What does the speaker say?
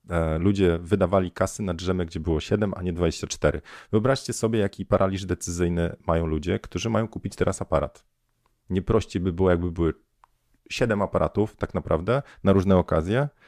e, ludzie wydawali kasy na drzemy, gdzie było 7, a nie 24. Wyobraźcie sobie, jaki paraliż decyzyjny mają ludzie, którzy mają kupić teraz aparat. Nie prościej by było, jakby były 7 aparatów tak naprawdę na różne okazje,